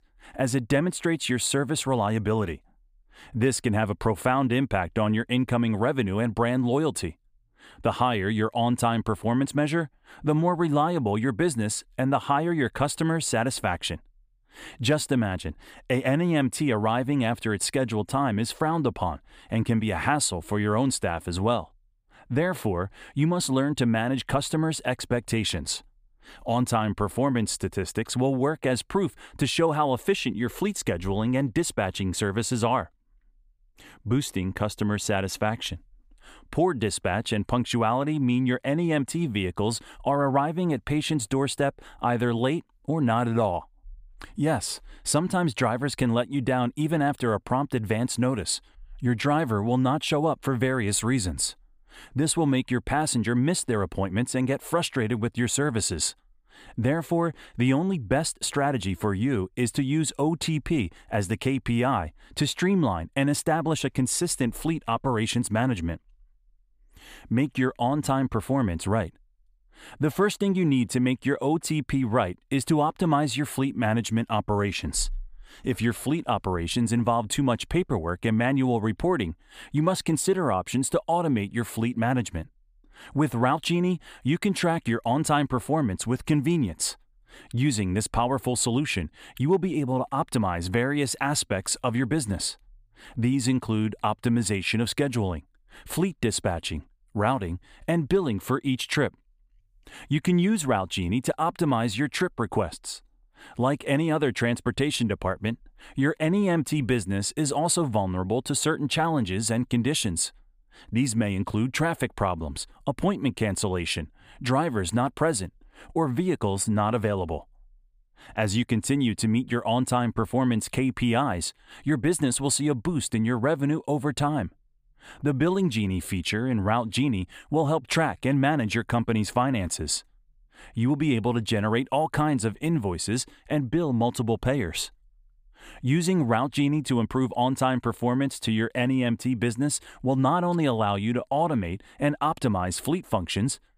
as it demonstrates your service reliability. This can have a profound impact on your incoming revenue and brand loyalty. The higher your on time performance measure, the more reliable your business and the higher your customer satisfaction. Just imagine a NEMT arriving after its scheduled time is frowned upon and can be a hassle for your own staff as well. Therefore, you must learn to manage customers' expectations. On time performance statistics will work as proof to show how efficient your fleet scheduling and dispatching services are boosting customer satisfaction poor dispatch and punctuality mean your nemt vehicles are arriving at patients doorstep either late or not at all yes sometimes drivers can let you down even after a prompt advance notice your driver will not show up for various reasons this will make your passenger miss their appointments and get frustrated with your services Therefore, the only best strategy for you is to use OTP as the KPI to streamline and establish a consistent fleet operations management. Make your on time performance right. The first thing you need to make your OTP right is to optimize your fleet management operations. If your fleet operations involve too much paperwork and manual reporting, you must consider options to automate your fleet management. With RouteGenie, you can track your on-time performance with convenience. Using this powerful solution, you will be able to optimize various aspects of your business. These include optimization of scheduling, fleet dispatching, routing, and billing for each trip. You can use Route Genie to optimize your trip requests. Like any other transportation department, your NEMT business is also vulnerable to certain challenges and conditions. These may include traffic problems, appointment cancellation, drivers not present, or vehicles not available. As you continue to meet your on time performance KPIs, your business will see a boost in your revenue over time. The Billing Genie feature in Route Genie will help track and manage your company's finances. You will be able to generate all kinds of invoices and bill multiple payers using routegenie to improve on-time performance to your nemt business will not only allow you to automate and optimize fleet functions